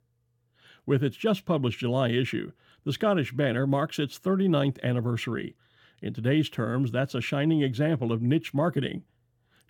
With its just published July issue, The Scottish Banner marks its 39th anniversary. In today's terms, that's a shining example of niche marketing.